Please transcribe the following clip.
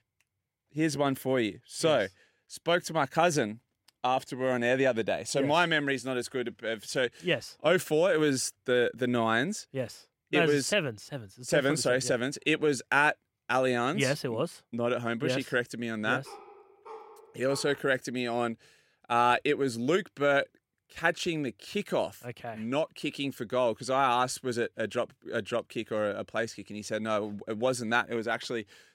here's one for you. So, yes. spoke to my cousin after we were on air the other day. So, yes. my memory's not as good. So, yes. Oh four. it was the the nines. Yes. No, it no, was seven. sevens. Sevens. Seven, sorry, yeah. sevens. It was at Allianz. Yes, it was. Not at Homebush. Yes. He corrected me on that. Yes. He also corrected me on uh it was Luke Burke. Bert- catching the kickoff, okay. not kicking for goal because i asked was it a drop a drop kick or a place kick and he said no it wasn't that it was actually